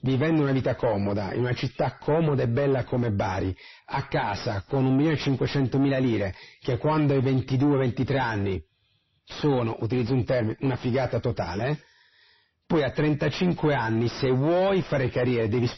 vivendo una vita comoda, in una città comoda e bella come Bari, a casa con 1.500.000 lire che quando hai 22-23 anni sono utilizzo un termine una figata totale, poi a 35 anni se vuoi fare carriera devi